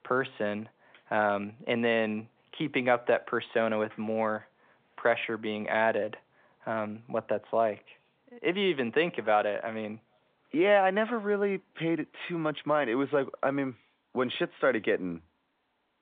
person. Um, and then keeping up that persona with more pressure being added, um, what that's like. If you even think about it, I mean Yeah, I never really paid it too much mind. It was like I mean, when shit started getting,